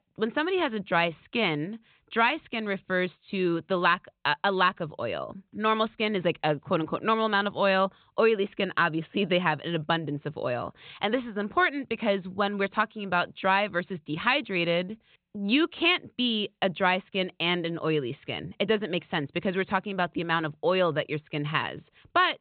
when somebody has a dry skin, dry skin refers to the lack, a lack of oil. Normal skin is like a quote unquote normal amount of oil. Oily skin, obviously they have an abundance of oil. And this is important because when we're talking about dry versus dehydrated, you can't be a dry skin and an oily skin. It doesn't make sense because we're talking about the amount of oil that your skin has. But